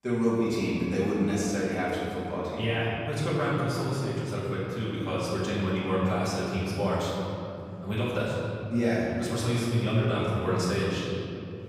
The rugby team that they wouldn't necessarily have to the football team. Yeah. Well, it's a good brand to associate yourself with, too, because we're genuinely world class at a team sport. And we love that. Yeah. Because we're so used to being the underdogs on the world stage.